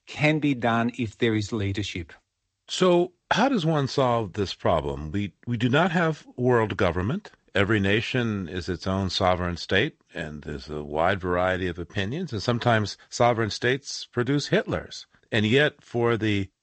can be done if there is leadership. So, how does one solve this problem? We, we do not have world government. Every nation is its own sovereign state, and there's a wide variety of opinions. And sometimes sovereign states produce Hitlers. And yet, for the